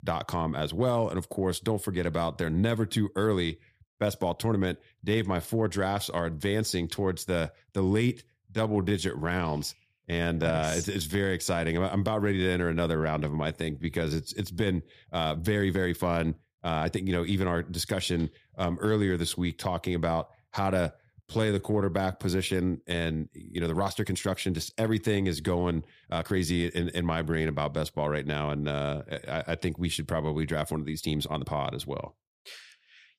as well. And of course, don't forget about they never too early best ball tournament dave my four drafts are advancing towards the the late double digit rounds and yes. uh it's, it's very exciting i'm about ready to enter another round of them i think because it's it's been uh very very fun uh, i think you know even our discussion um earlier this week talking about how to play the quarterback position and you know the roster construction just everything is going uh crazy in, in my brain about best ball right now and uh I, I think we should probably draft one of these teams on the pod as well